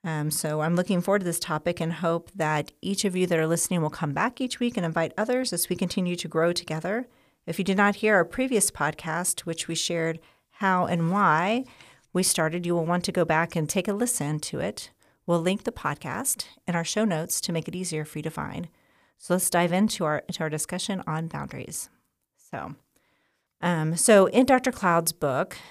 um, so i'm looking forward to this topic and hope that each of you that are listening will come back each week and invite others as we continue to grow together if you did not hear our previous podcast which we shared how and why we started you will want to go back and take a listen to it we'll link the podcast in our show notes to make it easier for you to find so let's dive into our, into our discussion on boundaries so, um, so in dr cloud's book